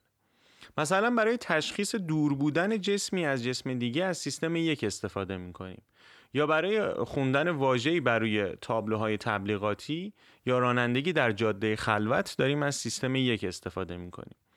مثلا برای تشخیص دور بودن جسمی از جسم دیگه از سیستم یک استفاده می یا برای خوندن واجهی برای تابلوهای تبلیغاتی یا رانندگی در جاده خلوت داریم از سیستم یک استفاده می